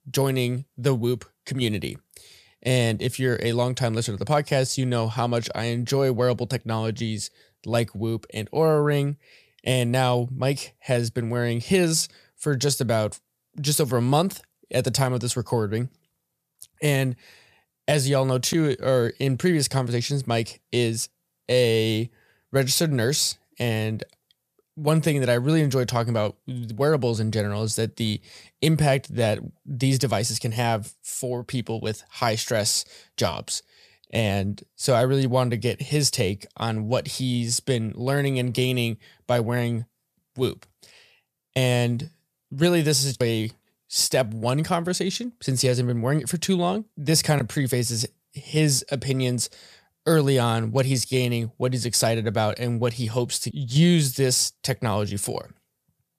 joining the Whoop community. And if you're a longtime listener to the podcast, you know how much I enjoy wearable technologies like Whoop and Aura Ring. And now Mike has been wearing his for just about just over a month at the time of this recording. And as y'all know too, or in previous conversations, Mike is a registered nurse and one thing that I really enjoy talking about wearables in general is that the impact that these devices can have for people with high stress jobs. And so I really wanted to get his take on what he's been learning and gaining by wearing Whoop. And really, this is a step one conversation since he hasn't been wearing it for too long. This kind of prefaces his opinions. Early on, what he's gaining, what he's excited about, and what he hopes to use this technology for.